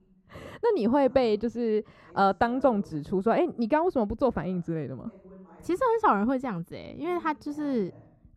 那你会被就是呃当众指出说，哎、欸，你刚刚为什么不做反应之类的吗？其实很少人会这样子哎、欸，因为他就是